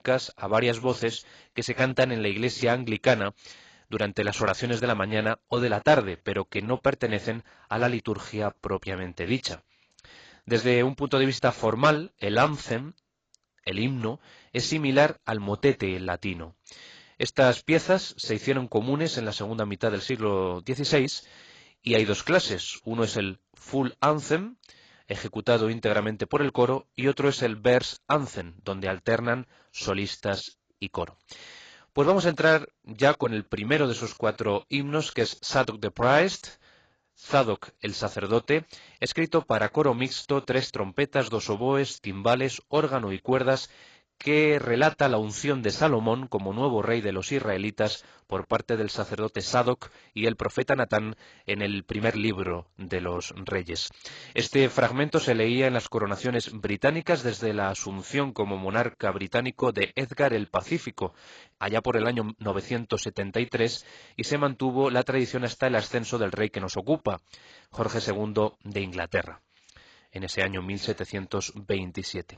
a varias voces que se cantan en la iglesia anglicana durante las oraciones de la mañana o de la tarde, pero que no pertenecen a la liturgia propiamente dicha. Desde un punto de vista formal, el anthem, el himno, es similar al motete latino. Estas piezas se hicieron comunes en la segunda mitad del siglo XVI y hay dos clases: uno es el full anthem, ejecutado íntegramente por el coro, y otro es el verse anthem, donde alternan solistas y coro. Pues vamos a entrar ya con el primero de esos cuatro himnos, que es Sadok the Priest". Zadok, el sacerdote, escrito para coro mixto, tres trompetas, dos oboes, timbales, órgano y cuerdas. Que relata la unción de Salomón como nuevo rey de los israelitas por parte del sacerdote Sadoc y el profeta Natán en el primer libro de los reyes. Este fragmento se leía en las coronaciones británicas desde la asunción como monarca británico de Edgar el Pacífico, allá por el año 973, y se mantuvo la tradición hasta el ascenso del rey que nos ocupa, Jorge II de Inglaterra, en ese año